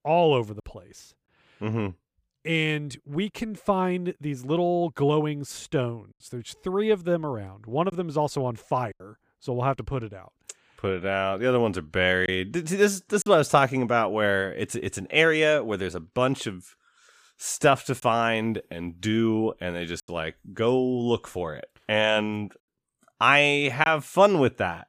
all over the place mm-hmm. and we can find these little glowing stones there's three of them around one of them is also on fire so we'll have to put it out it out the other ones are buried this, this is what i was talking about where it's, it's an area where there's a bunch of stuff to find and do and they just like go look for it and i have fun with that